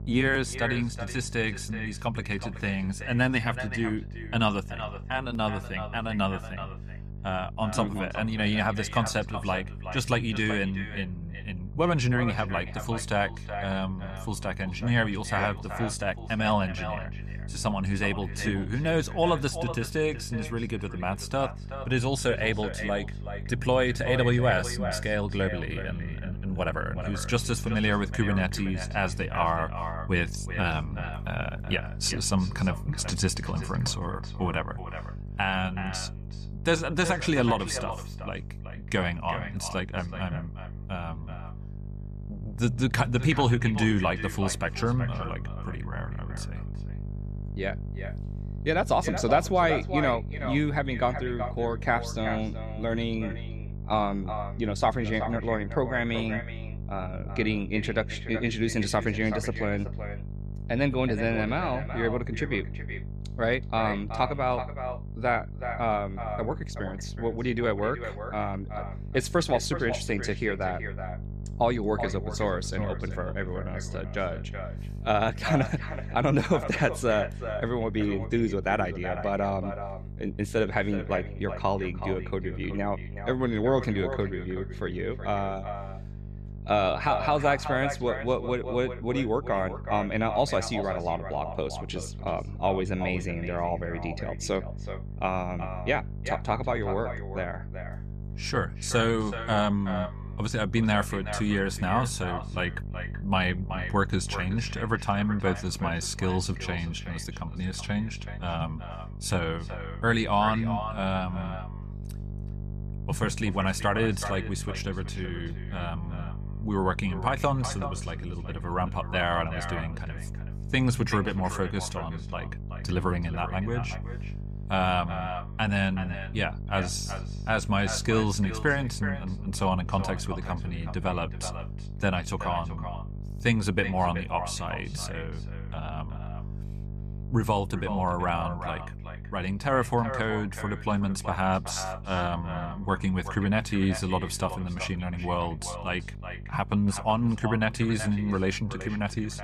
years studying statistics and these complicated things, and then they have to do another thing, and another thing, and another thing. Uh, on top mm-hmm. of it, and you know, you have this concept of like, just like you do in in, in web engineering, you have like the full stack, um, full stack engineer. But you also yeah. have the full stack ML engineer, so someone who's able to mm-hmm. who knows all of the statistics and is really good with the math stuff, but is also able to like deploy to AWS and scale globally and and, and whatever, and who's just as familiar with Kubernetes as they are with um, uh, yeah, so some kind of statistical inference or or whatever, and. There's there's actually a lot of stuff like going on. It's like I'm, I'm um, the, the the people who can do like the full spectrum are like pretty rare, I would say. Yeah. Yeah, that's awesome. So that's why, you know, you having gone through core capstone, learning um, you know, software engineering learning programming, uh, getting introduct- introduced into software engineering discipline and then going to the NML, you're able to contribute, right? Um, talk about that um, a work experience what, what do you do at work um, it 's first of all super interesting to hear that all your work is open source and mm-hmm. open for everyone else to judge uh, kind of, i don 't know if that's uh, everyone would be enthused with that idea but um in, instead of having like your colleague do a code review now everyone in the world can do a code review for you uh, uh, how how 's that experience what, what what what what do you work on um, and I, also I see you write a lot of blog posts which is um, always amazing and they 're all very detailed so um yeah t- talk about your work there sure so um obviously i've been there for two years now so like my work has changed over time both as my skills have changed and as the company has changed um so early on um well firstly when i started like we switched over to um we were working in python so there was like a little bit of a ramp up there and i was doing kind of things which were a bit more focused on like delivering in that language um and then yeah, as as my skills and experience and, and and so on in context with the company developed, then I took on things a bit more on the ops side. So, um, revolved a bit more around like writing Terraform code for deployments, perhaps um, working with Kubernetes, a lot of stuff in the machine learning world like happens on Kubernetes and in relation to Kubernetes,